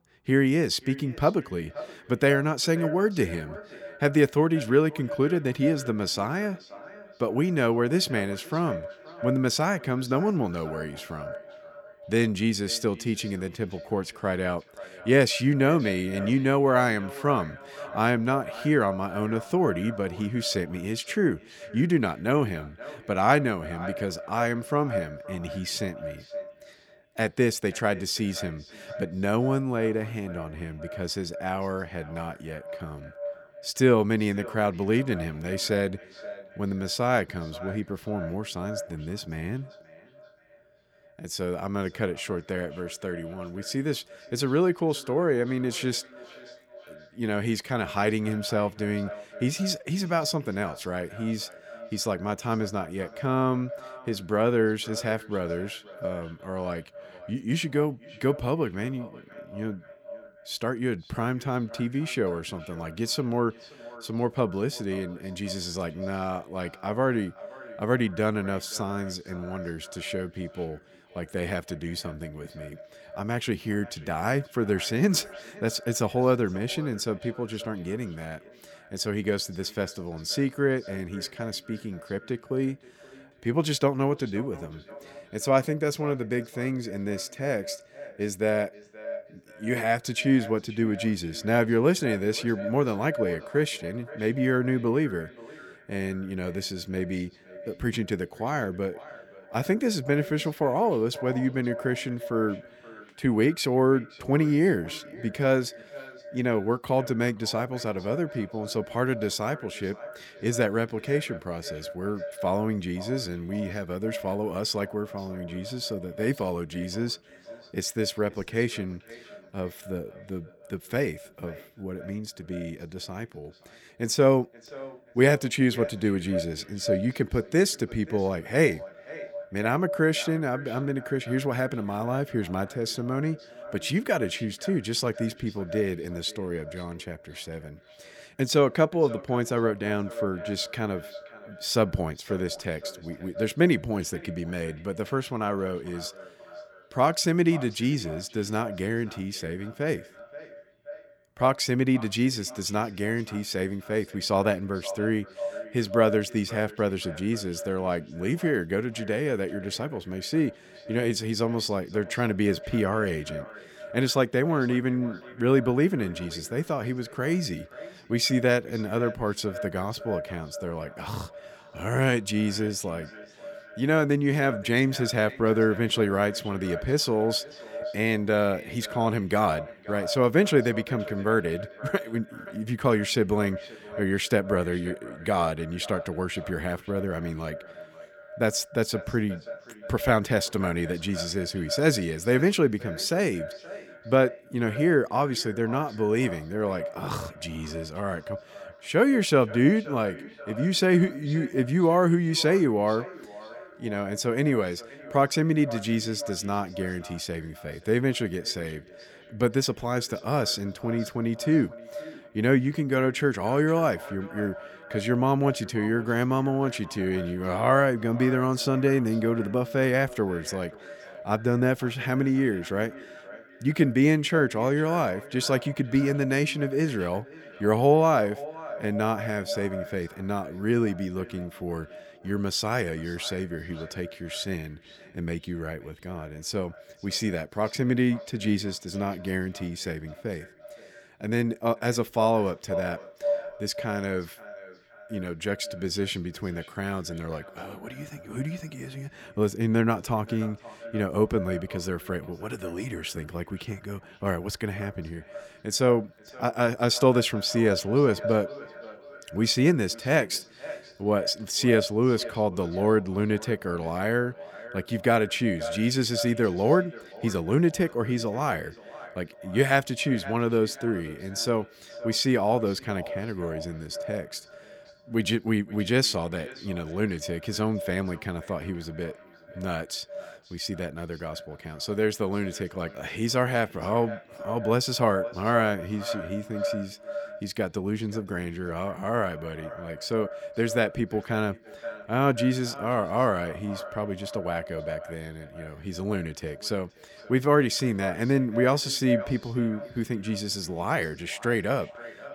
Here he is, speaking publicly, but they are not saying a word to him. Have the authorities really concluded that he is the Messiah? But we know where this man is from. When the Messiah comes, no one will know where he's from. Then Jesus, still teaching in the temple courts, cried out, Yes, you know me, and you know where I am from. I am not here on my own authority, but he who sent me is true. You do not know him, but I know him because I am from him, and he sent me. At this they tried to seize him, but no one laid a hand on him because his hour had not yet come. Still, many in the crowd believed in him. They said, when the Messiah comes, will he perform more signs than this man? And so I'm going to cut it short there at verse 31. We see this; it's a really cool story. I mean, it's just, you know, he's kind of hiding himself. Doing he's he's he's about something else, right? He's he's like, my time has not yet come. His brothers, his half brothers, um, are like, you should go go public, man. You you know, start your primetime TV show or something like. Get some more. Some more publicity and and Jesus is like, nah, like I've already I've already done enough signs and wonders to show people like they have to do something with me. I'm actually here to die for their sins. that's it's a whole other mission. And so people just aren't getting that. And so he goes to this festival in secret and he's kind of speaking cryptically. People just don't know what to do with him. And so I think that's one of the big things in this text is that you have to choose what to do with Jesus. Now, if you're listening to this, you're more than likely a Christian. Maybe you're a new believer. And, you know, this is maybe preaching to the choir. But I think this is beneficial for all of us, whether you've been a Christian for two weeks or 20 years, because, you know, we're called to make disciples out of other people. And so part of discipleship is that replication process. We're following Jesus and we have others follow us like we're following Jesus so that they follow Jesus. It's this replication of the the the faith of what it means to be a disciple. And so we have to choose what to do with Jesus. And so you can put this to people like, hey, man, I'm a Christian I'm been a Christian here's what happened in my life. here's my testimony, but you've got to choose too, just like these people did in the story of John chapter seven. And so a couple of the points I wrote down for just kind of subpoints for this text we, we there's many points that could be made, but the first one I wrote is, proximity to jesus does not guarantee saving faith proximity to jesus does not guarantee saving faith we saw that in verse 3 his brothers these half-brothers of jesus they're like leave here go to judea that your disciples may see you know it's, he's almost like they're trying to be his pr agent and it's like they weren't even really believing in jesus they thought he was crazy we see that in other parts of the gospel accounts they're like oh, all right jesus like you know and then you have james his half brother eventually writes one of the epistles and uh, he's calling him god right so eventually they become converted right when, if you call your sibling or your stepbrother your god and you start to worship your half brother i mean like that's that's a pretty f- profound testimony that jesus is who he says he is they eventually become saved but you know here obviously they're not believing they're like Ugh, jesus all right come show yourself dude like if you say who you if you are who you say you are you Know and so, anyways, proximity to Jesus does not guarantee saving faith, they eventually get saved. But this applies to us in 2022, you know. You can go to church all your life, you're because you're, your mom wants you to, your grandmama wants you to, and you go, All right, gonna be there on Sunday, and then go to the buffet afterwards. Like, I've done that for how many years, right? You can be in church all your life, just like you could be in the nation of Israel your whole life. And not have saving faith, and not really be looking for your Messiah, your Savior. He will take your sin and make you right with God. And so we see that proximity to Jesus does not guarantee saving faith. And then, uh, as a follow-up to that, this kind of you know juxtaposition between the crowds, and they're like, oh, "What do you think? Who do you think he is?" And they're not talking you know openly because they're afraid. Well, what do the leaders think? Like, we can't go. All right, what's going to happen here? And so I, I, I stole this from C.S. Lewis, but. We see in this text what C.S. Lewis called the Lord, lunatic, or liar. Like, you've got to choose. Jesus is either Lord, he's a lunatic, or he's a liar. Like, you have to choose one of those three. And so, we see all those kind of categories in this text. We, ju- we, we just saw that, you know, lunatic, his own family kind of thought he was a bit nuts. We see that in other gospel accounts. So, there's the lunatic, like, he's our half brother. Oh, bless his heart. All right. he's He thinks he's he's got delusions of grandeur. Oh, all right, buddy. Like so there's that people kind of oh Jesus, oh, all right. He's probably just a wacko back then and you know, he's a lunatic. So we've already seen that. And then we also see people who who think Jesus is a liar just straight up.